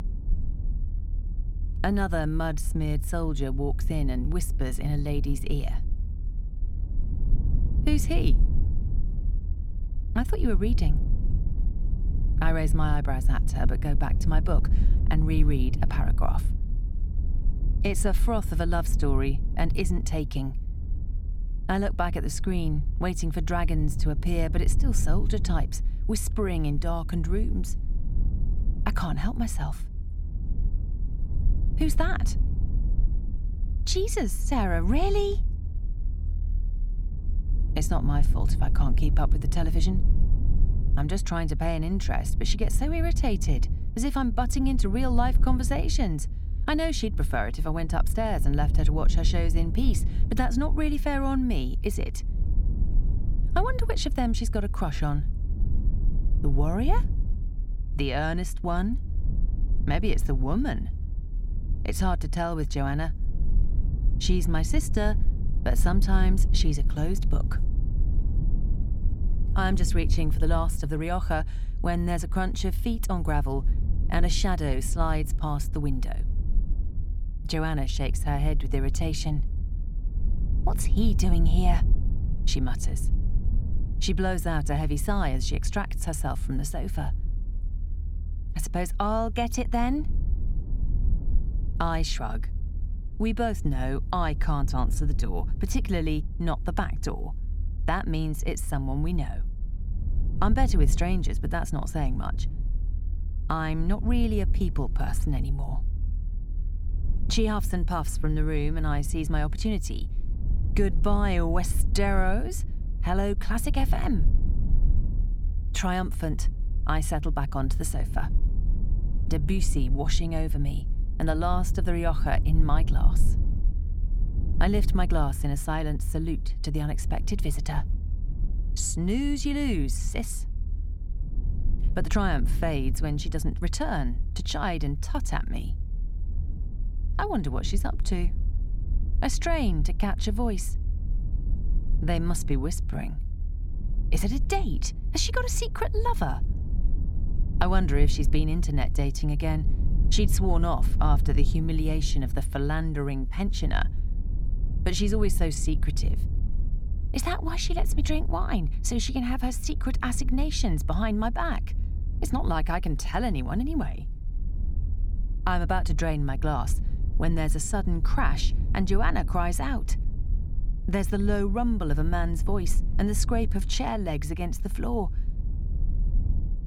Another mud smeared soldier walks in and whispers in a lady's ear Who's he? I thought you were reading. I raise my eyebrows at her but go back to my book and reread a paragraph. It's a froth of a love story and isn't taking. I look back at the screen, waiting for dragons to appear, but it's still soldier types whispering in darkened rooms. I can't help myself. Who's that? Jesus, Sarah, really? It's not my fault if I can't keep up with the television. I'm just trying to pay an interest, but she gets so irritated, as if I'm butting into real life conversations. I know she'd prefer it if I went upstairs and left her to watch her shows in peace, but that's not really fair on me, is it? I wonder which of them she's got a crush on. The warrior? The earnest one? Maybe it's the woman. It's hard to tell with Joanna. She's my sister, but sometimes she's a closed book. I'm just reaching for the last of the Rioja when there's a crunch of feet on gravel and a shadow slides past the window. Joanna shakes her head with irritation. What's he doing here? she mutters. She blows out a heavy sigh as she extracts herself from the sofa. I suppose I'll get it then? I shrug. We both know I can't answer the door, particularly not the back door. That means it's someone we know. I'm better with strangers, but that's not saying much. I'm not really a people person anymore. She huffs and puffs from the room, and I seize my opportunity. Goodbye, Westeros. Hello, Classic FM. Triumphant, I settle back onto the sofa. Debussy washing over me, and the last of the Rioja in my glass. I lift my glass in a silent salute to the unexpected visitor. Snooze you lose, sis. But the triumph fades when she doesn't return to chide and tut at me. I wonder what she's up to. A strain to catch a voice. They must be whispering. Is it a date? Has she got a secret lover? I wonder if she's been internet dating again. She'd sworn off after the humiliation of the philandering pensioner. But she's always so secretive. Is that why she lets me drink wine? So she can have her secret assignations behind my back. It's not like I can tell anyone anyway. I'm about to drain my glass. When there's a sudden crash and Joanna cries out. There's the low rumble of a man's voice and the scrape of chair legs against the floor.